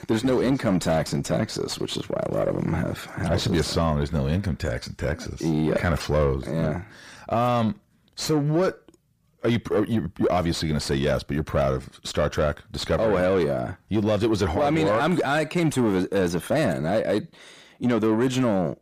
There's no income tax in Texas, which is why a lot of them have. That should be there. a song. There's no income tax in Texas. Yep. It kind of flows. Yeah. Um, so what? Are you? Are you you're obviously going to say yes, but you're proud of Star Trek Discovery. Oh hell yeah! You loved it. Was it hard? Well, I mean, work? I came to it as a fan. I, I you know, the original